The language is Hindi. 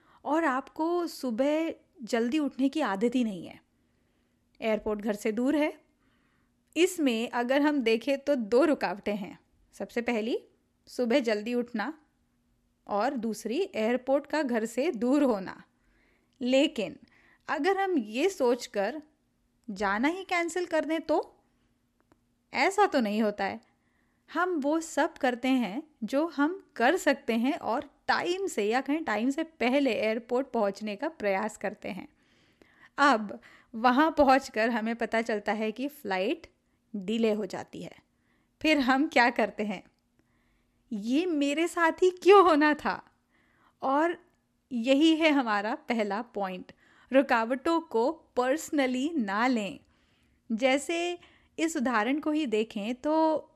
और आपको सुबह जल्दी उठने की आदत ही नहीं है एयरपोर्ट घर से दूर है इसमें अगर हम देखें तो दो रुकावटें हैं सबसे पहली सुबह जल्दी उठना और दूसरी एयरपोर्ट का घर से दूर होना लेकिन अगर हम ये सोच कर जाना ही कैंसिल कर दें तो ऐसा तो नहीं होता है हम वो सब करते हैं जो हम कर सकते हैं और टाइम से या कहें टाइम से पहले एयरपोर्ट पहुंचने का प्रयास करते हैं अब वहाँ पहुँच हमें पता चलता है कि फ्लाइट डिले हो जाती है फिर हम क्या करते हैं ये मेरे साथ ही क्यों होना था और यही है हमारा पहला पॉइंट रुकावटों को पर्सनली ना लें जैसे इस उदाहरण को ही देखें तो